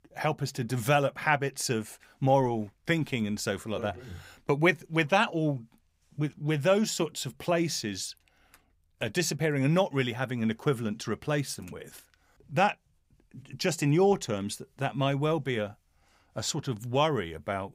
help us to develop habits of moral thinking and so forth like that. Right. But with, with that all, with, with those sorts of places uh, disappearing and not really having an equivalent to replace them with. That, just in your terms, that, that might well be a, a sort of worry about